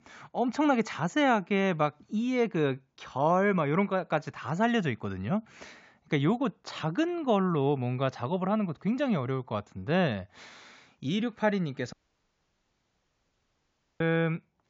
엄청나게 자세하게 막 이의 그 결, 막 이런 것까지 다 살려져 있거든요. 그러니까 요거 작은 걸로 뭔가 작업을 하는 것도 굉장히 어려울 것 같은데 2682님께서 지금